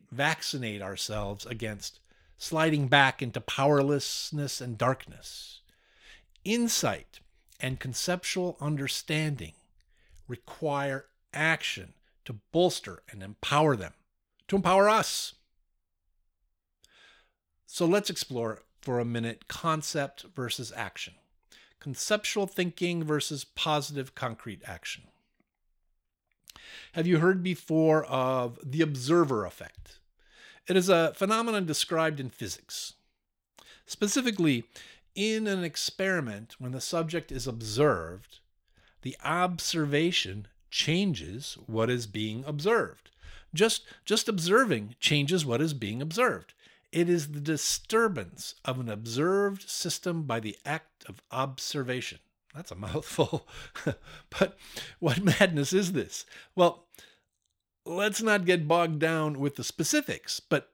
vaccinate ourselves against sliding back into powerlessness and darkness. insight and conceptual understanding require action to bolster and empower them. To empower us. So let's explore for a minute concept versus action. Conceptual thinking versus positive concrete action. Have you heard before of the observer effect? It is a phenomenon described in physics. Specifically, in an experiment, when the subject is observed, the observation changes what is being observed just just observing changes what is being observed it is the disturbance of an observed system by the act of observation that's a mouthful but what madness is this well let's not get bogged down with the specifics but